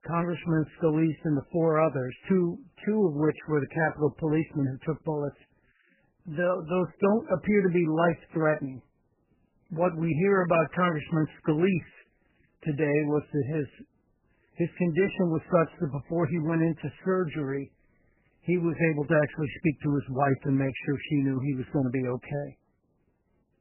Congressman Scalise and the four others, two, two of which were the Capitol policemen who took bullets, though those don't appear to be life threatening. What we hear about Congressman Scalise today was that his, his condition was such that before he went into surgery, he was able to actually speak to his wife and make sure she knew he was going to be okay.